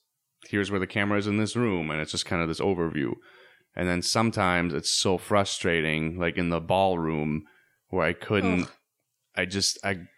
here's where the camera is in this room, and it's just kind of this overview and then sometimes it's so frustrating like in the ballroom where i couldn't Ugh. i just i